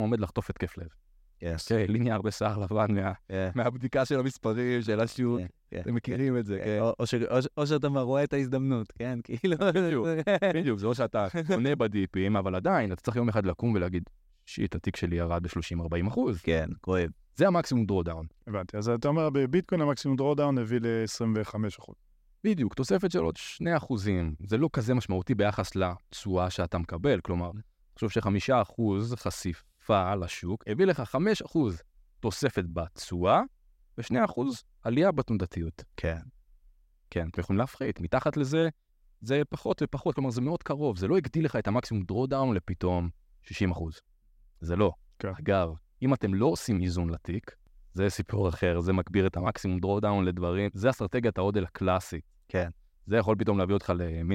עומד לחטוף התקף לב. כן, הרבה בסער לבן מהבדיקה של המספרים של השיעור, אתם מכירים את זה, כן. או שאתה רואה את ההזדמנות, כן, כאילו. בדיוק, זה או שאתה קונה בדיפים, אבל עדיין, אתה צריך יום אחד לקום ולהגיד, שיט, התיק שלי ירד ב-30-40 אחוז. כן, כואב. זה המקסימום drawdown. הבנתי, אז אתה אומר, בביטקוין המקסימום drawdown הביא ל-25 אחוז. בדיוק, תוספת של עוד 2 אחוזים, זה לא כזה משמעותי ביחס לתשואה שאתה מקבל, כלומר, אני חושב ש-5 אחוז חשיף. על השוק, הביא לך 5% תוספת בתשואה ו-2% עלייה בתנודתיות. כן. כן, ויכולים להפריט, מתחת לזה זה פחות ופחות, כלומר זה מאוד קרוב, זה לא יגדיל לך את המקסימום דרור דאון לפתאום 60%. זה לא. כן. אגב, אם אתם לא עושים איזון לתיק, זה סיפור אחר, זה מגביר את המקסימום דרור דאון לדברים, זה אסטרטגיית העודל הקלאסי. כן. זה יכול פתאום להביא אותך